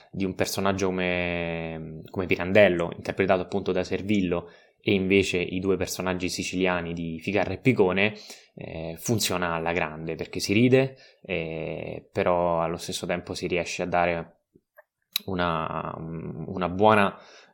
di un personaggio come, come Pirandello, interpretato appunto da Servillo, e invece i due personaggi siciliani di Ficarra e Picone, eh, funziona alla grande perché si ride, eh, però allo stesso tempo si riesce a dare. Una, una buona...